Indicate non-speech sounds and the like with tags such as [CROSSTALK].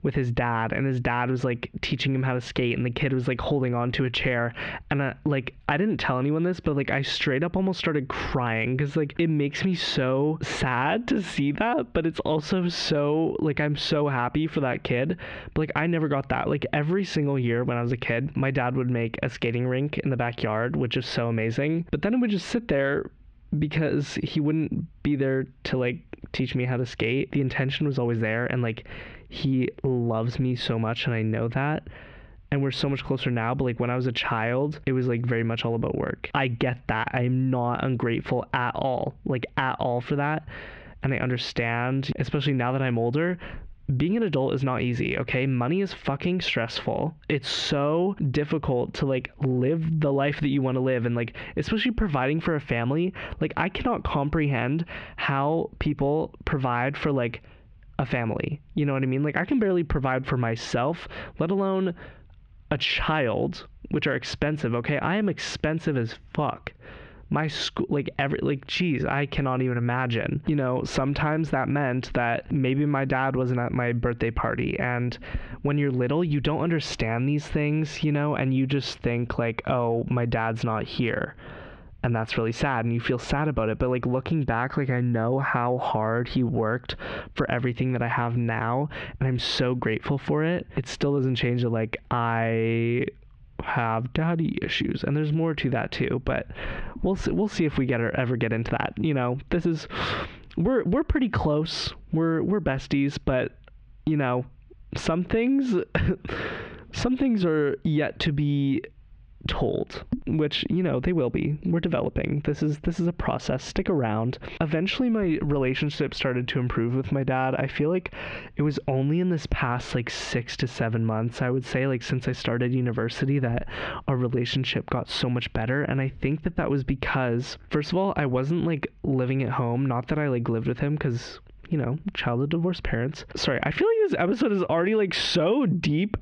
with his dad and his dad was like teaching him how to skate and the kid was like holding on to a chair and I like I didn't tell anyone this but like I straight up almost started crying because like it makes me so sad to see that. But it's also so like I'm so happy for that kid. But like I never got that. Like every single year when I was a kid, my dad would make a skating rink in the backyard, which is so amazing. But then it would just sit there because he wouldn't be there to like teach me how to skate. The intention was always there and like he loves me so much and I know that. And we're so much closer now, but like when I was a child, it was like very much all about work. I get that. I'm not ungrateful at all. Like at all for that. And I understand, especially now that I'm older, being an adult is not easy, okay? Money is fucking stressful. It's so difficult to like live the life that you want to live and like especially providing for a family. Like I cannot comprehend how people provide for like a family. You know what I mean? Like, I can barely provide for myself, let alone a child, which are expensive, okay? I am expensive as fuck. My school, like, every, like, geez, I cannot even imagine. You know, sometimes that meant that maybe my dad wasn't at my birthday party. And when you're little, you don't understand these things, you know, and you just think, like, oh, my dad's not here. And that's really sad. And you feel sad about it. But, like, looking back, like, I know how hard he worked. For everything that I have now, and I'm so grateful for it. It still doesn't change that, like I have daddy issues, and there's more to that too. But we'll see, we'll see if we get or ever get into that. You know, this is we're we're pretty close. We're we're besties, but you know, some things [LAUGHS] some things are yet to be. Told, which you know they will be. We're developing. This is this is a process. Stick around. Eventually, my relationship started to improve with my dad. I feel like it was only in this past like six to seven months. I would say, like since I started university, that our relationship got so much better. And I think that that was because, first of all, I wasn't like living at home. Not that I like lived with him, because you know, childhood divorced parents. Sorry. I feel like this episode is already like so deep,